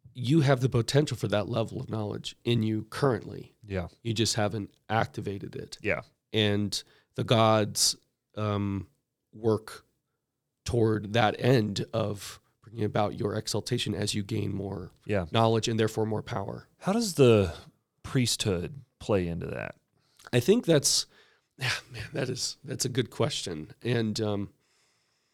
you have the potential for that level of knowledge in you currently. Yeah. You just haven't activated it. Yeah. And the gods um, work toward that end of bringing about your exaltation as you gain more yeah. knowledge and therefore more power. How does the priesthood play into that? I think that's. Yeah, man, that is that's a good question. And um,